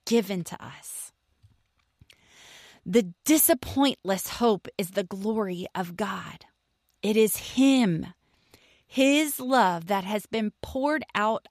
given to us. The disappointless hope is the glory of God, it is Him. His love that has been poured out